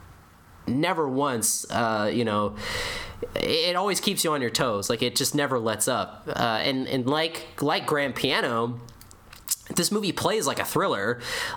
never once uh, you know it always keeps you on your toes like it just never lets up uh, and and like like grand piano this movie plays like a thriller